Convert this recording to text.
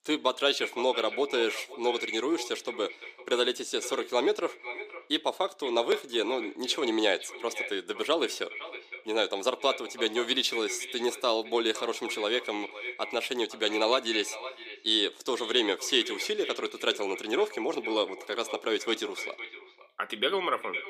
ты батрачишь, много работаешь, много тренируешься, чтобы преодолеть эти 40 километров, и по факту на выходе ну, ничего не меняется, просто ты добежал и все. Не знаю, там зарплата у тебя не увеличилась, ты не стал более хорошим человеком, отношения у тебя не наладились, и в то же время все эти усилия, которые ты тратил на тренировки, можно было вот как раз направить в эти русла. А ты бегал в марафон?